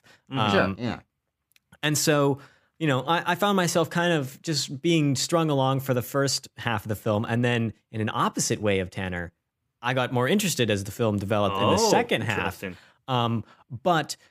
yeah. And so you know I, I found myself kind of just being strung along for the first half of the film and then in an opposite way of Tanner, I got more interested as the film developed oh, in the second half. Um, but